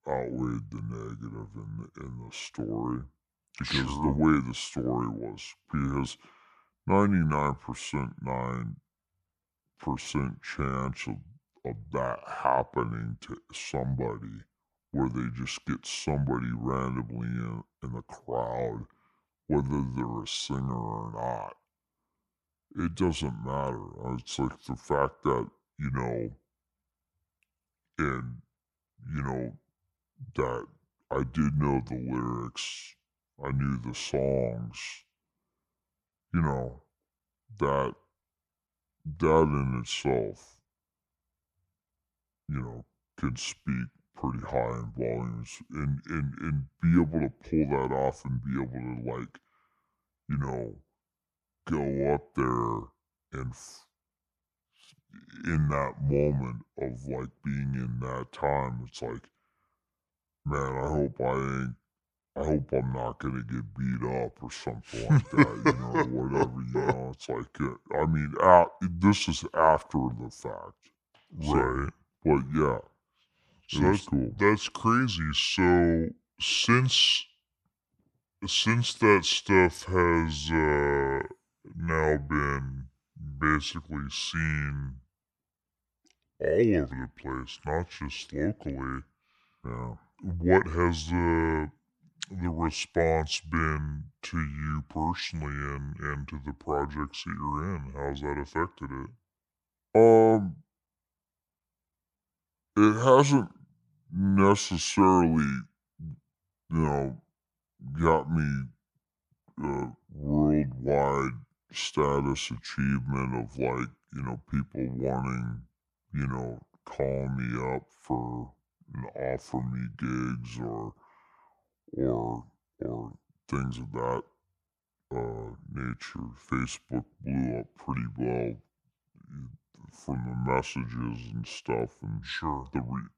outweighed the negative in the in the story. Because sure. the way the story was because ninety nine percent, nine percent chance of, of that happening to somebody where they just get somebody randomly in, in the crowd, whether they're a singer or not, it doesn't matter. It's like the fact that, you know and, you know, that I did know the lyrics, I knew the songs, you know, that that in itself, you know, can speak pretty high in volumes. And and and be able to pull that off and be able to like, you know, go up there and f- in that moment of like being in that time, it's like, man, I hope I ain't I hope I'm not gonna get beat up or something like that. You know, or whatever. You know, it's like I mean a- this is after the fact. So, right. But yeah. So that's cool. that's crazy. So since since that stuff has uh now been basically seen all over the place, not just locally, yeah. What has the the response been to you personally and and to the projects that you're in? How's that affected it? Um it hasn't necessarily, you know, got me a worldwide status achievement of like, you know, people wanting, you know, call me up for and offer me gigs or or or things of that uh nature facebook blew up pretty well from the messages and stuff and sure. the